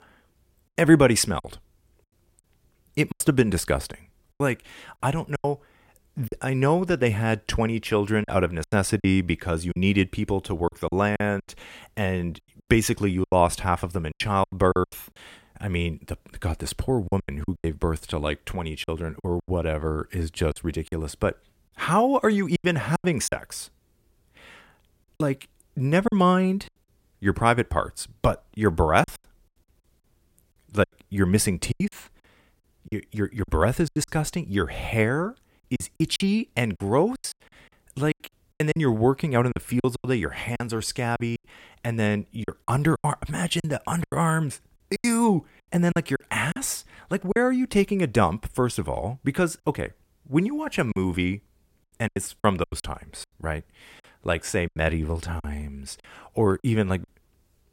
everybody smelled. It must have been disgusting. Like, I don't know. I know that they had 20 children out of necessity because you needed people to work the land and basically you lost half of them in childbirth. I mean, the, God, this poor woman who gave birth to like 20 children or whatever is just ridiculous. But how are you even having sex? Like, never mind your private parts, but your breath? Like, you're missing teeth. Your your your breath is disgusting. Your hair is itchy and gross. Like, and then you're working out in the fields all day, your hands are scabby, and then your underarm imagine the underarms. Ew! And then like your ass? Like where are you taking a dump, first of all? Because okay, when you watch a movie and it's from those times, right? Like say medieval times, or even like